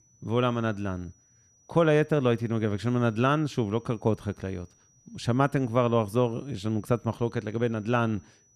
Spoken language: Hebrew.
ועולם הנדל"ן. כל היתר לא הייתי נוגע, וכשלנו נדל"ן, שוב, לא קרקעות חקלאיות. שמעתם כבר, לא אחזור, יש לנו קצת מחלוקת לגבי נדל"ן,